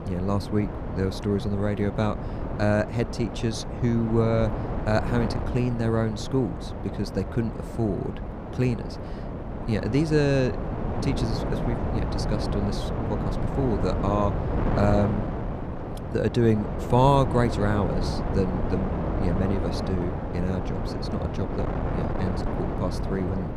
You know, last week there were stories on the radio about. Uh, head teachers who were uh, having to clean their own schools because they couldn't afford cleaners. Yeah, these are teachers as we've you know, discussed on this podcast before that are um, that are doing far greater hours than yeah you know, many of us do in our jobs. It's not a job that you know, ends at quarter past three when